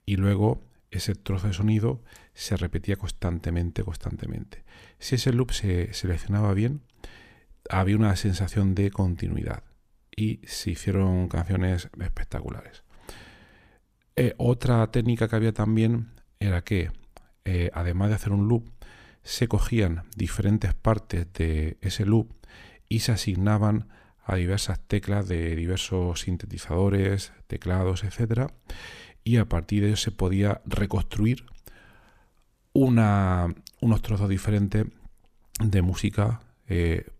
y luego ese trozo de sonido se repetía constantemente constantemente si ese loop se seleccionaba bien había una sensación de continuidad y se hicieron canciones espectaculares. Eh, otra técnica que había también era que, eh, además de hacer un loop, se cogían diferentes partes de ese loop y se asignaban a diversas teclas de diversos sintetizadores, teclados, etcétera. Y a partir de eso se podía reconstruir una, unos trozos diferentes de música, eh,